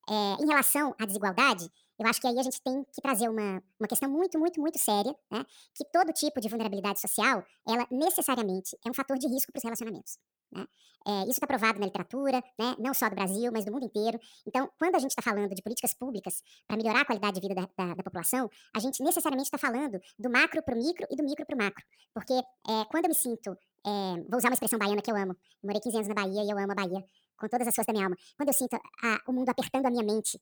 é, em relação à desigualdade, eu acho que aí a gente tem que trazer uma uma questão muito muito muito séria, né? Que todo tipo de vulnerabilidade social, ela necessariamente é um fator de risco para os relacionamentos. Né? É, isso está provado na literatura, né? não só do Brasil, mas do mundo inteiro. Então, quando a gente está falando de políticas públicas para melhorar a qualidade de vida da, da, da população, a gente necessariamente está falando do macro para o micro e do micro para o macro, porque é, quando eu me sinto é, vou usar uma expressão baiana que eu amo. Eu morei 15 anos na Bahia e eu amo a Bahia com todas as forças da minha alma. Quando eu sinto a, a, o mundo apertando a minha mente